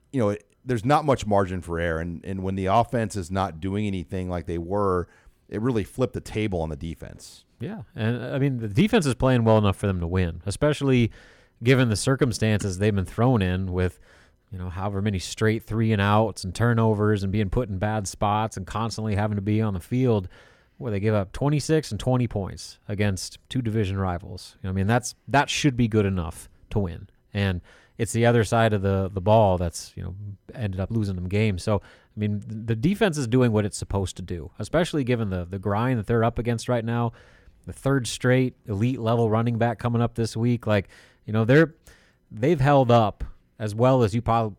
you know, it, there's not much margin for error. And, and when the offense is not doing anything like they were, it really flipped the table on the defense. Yeah. And I mean, the defense is playing well enough for them to win, especially given the circumstances they've been thrown in with. You know, however many straight three and outs and turnovers and being put in bad spots and constantly having to be on the field, where they give up 26 and 20 points against two division rivals. You know, I mean, that's that should be good enough to win. And it's the other side of the the ball that's you know ended up losing them games. So I mean, the defense is doing what it's supposed to do, especially given the the grind that they're up against right now. The third straight elite level running back coming up this week. Like you know, they're they've held up. As well as you